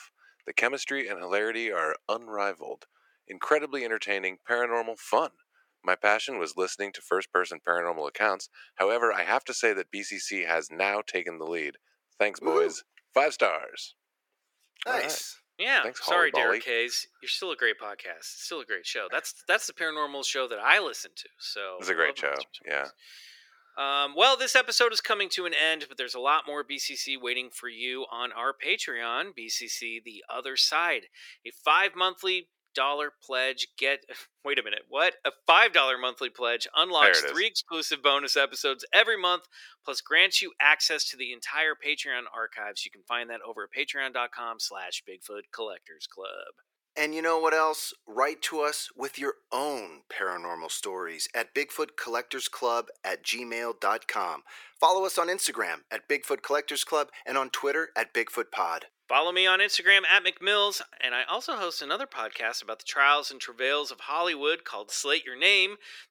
The chemistry and hilarity are unrivaled, incredibly entertaining, paranormal fun. My passion was listening to first-person paranormal accounts. However, I have to say that BCC has now taken the lead. Thanks, boys. Ooh. Five stars. Nice. Right. Yeah. Thanks, Sorry, Bally. Derek Hayes. You're still a great podcast. It's still a great show. That's that's the paranormal show that I listen to. So It's a great show. Yeah. Um, well, this episode is coming to an end, but there's a lot more BCC waiting for you on our Patreon, BCC The Other Side. A five-monthly dollar pledge get wait a minute what a five dollar monthly pledge unlocks three exclusive bonus episodes every month plus grants you access to the entire patreon archives you can find that over at patreon.com slash bigfoot collectors club and you know what else write to us with your own paranormal stories at bigfoot collectors club at gmail.com follow us on instagram at bigfoot collectors club and on twitter at bigfoot pod Follow me on Instagram at McMills. And I also host another podcast about the trials and travails of Hollywood called Slate Your Name.